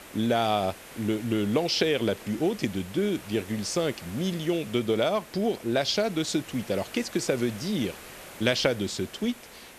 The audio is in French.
la le, le l'enchère la plus haute est de 2,5 millions de dollars pour l'achat de ce tweet. Alors qu'est-ce que ça veut dire l'achat de ce tweet